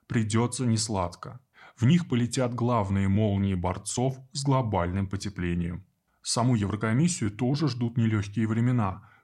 придется несладко. В них полетят главные молнии борцов с глобальным потеплением. Саму Еврокомиссию тоже ждут нелегкие времена